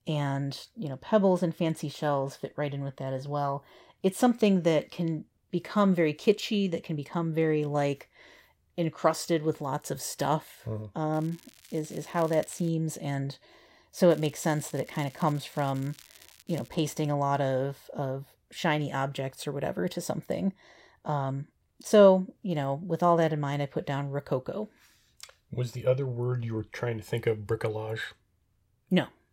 and you know pebbles and fancy shells fit right in with that as well it's something that can become very kitschy that can become very like encrusted with lots of stuff uh-huh. um, is is how that seems and so it makes sense that it kind of comes from you know pasting a lot of of shiny objects or whatever to something um so you know with all that in mind i put down rococo was the other word you were trying to think of bricolage no